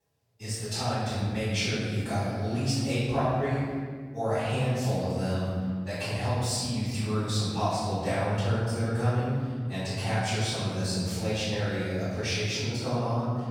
is the time to make sure that you've got at least a property or a handful of them. That can help see you through some possible downturns that are coming and to capture some of this inflationary appreciation that's gone on